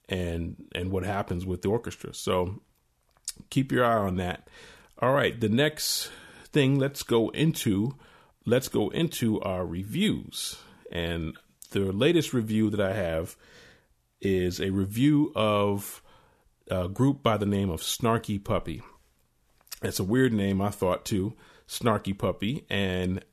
and and what happens with the orchestra. So keep your eye on that. All right, the next thing let's go into let's go into our reviews and the latest review that I have is a review of a group by the name of Snarky Puppy. It's a weird name I thought too, Snarky Puppy, and